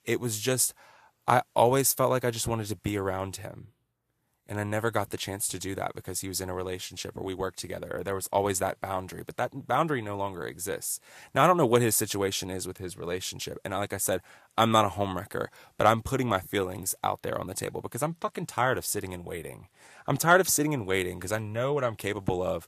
It was just I always felt like I just wanted to be around him. And I never got the chance to do that because he was in a relationship or we worked together or there was always that boundary, but that boundary no longer exists. Now, I don't know what his situation is with his relationship. And like I said, I'm not a homewrecker, but I'm putting my feelings out there on the table because I'm fucking tired of sitting and waiting. I'm tired of sitting and waiting because I know what I'm capable of.